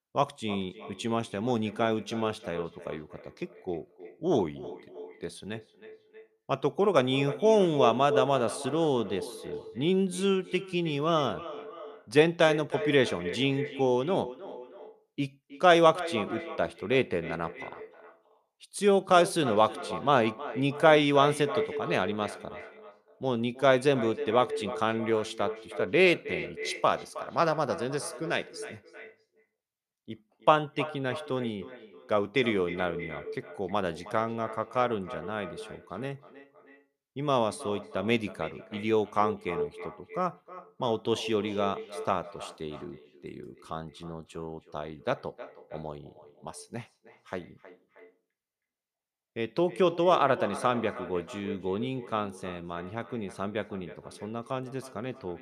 ワクチン打ちましたよ、もう2回打ちましたよとかいう方、結構多いですね、まあ。ところが日本はまだまだスローです。人数的には全体のポピュレーション、人口の1回ワクチン打った人、0.7%。必要回数のワクチン。まあ、2回ワンセットとかね、ありますから。もう2回全部打ってワクチン完了したっていう人は0.1%ですから。まだまだ全然少ないですね。一般的な人が打てるようになるには結構まだ時間がかかるんじゃないでしょうかね。今はそういったメディカル、医療関係の人とか、まあ、お年寄りがスタートしているっていう感じの状態だと思いますね。はい。えー、東京都は新たに355人感染、まあ、200人、300人とか、そんな感じですかね、東